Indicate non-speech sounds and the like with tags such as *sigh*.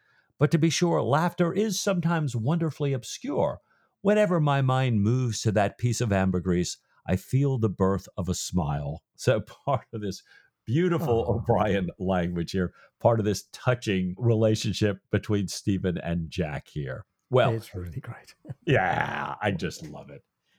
But to be sure, laughter is sometimes wonderfully obscure. Whenever my mind moves to that piece of ambergris, I feel the birth of a smile. So, part of this beautiful oh. O'Brien language here, part of this touching relationship between Stephen and Jack here. Well, it's really great. *laughs* yeah, I just love it.